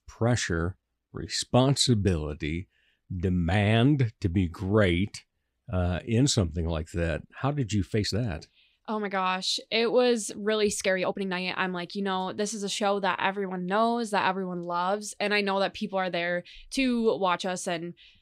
pressure, responsibility, demand to be great. Uh, in something like that how did you face that oh my gosh it was really scary opening night i'm like you know this is a show that everyone knows that everyone loves and i know that people are there to watch us and